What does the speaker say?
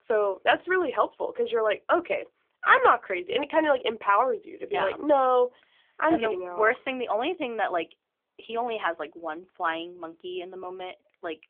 so that's really helpful cuz you're like, okay, I'm not crazy. And it kind of like empowers you to be yeah. like, no, I'm and getting out. The worst life. thing, the only thing that like he only has like one flying monkey in the moment, like